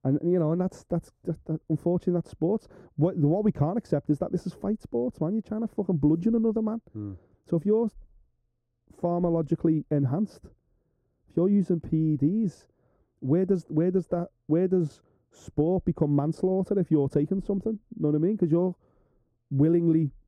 And you know, and that's that's unfortunate. That, that unfortunately that's sports what what we can't accept is that this is fight sports, man. You're trying to fucking bludgeon another man. Mm. So if you're pharmacologically enhanced, if you're using PEDs, where does where does that where does sport become manslaughter if you're taking something you know what I mean because you're willingly